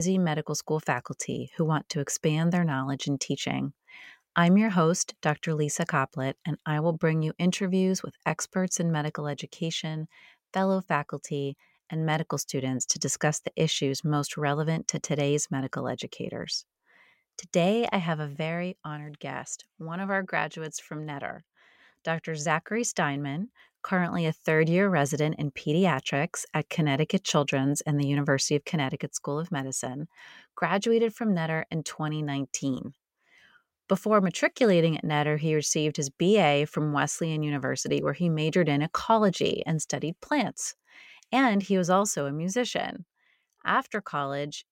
medical school faculty who want to expand their knowledge in teaching i'm your host dr lisa coplett and i will bring you interviews with experts in medical education fellow faculty and medical students to discuss the issues most relevant to today's medical educators Today, I have a very honored guest, one of our graduates from Netter. Dr. Zachary Steinman, currently a third year resident in pediatrics at Connecticut Children's and the University of Connecticut School of Medicine, graduated from Netter in 2019. Before matriculating at Netter, he received his BA from Wesleyan University, where he majored in ecology and studied plants. And he was also a musician. After college,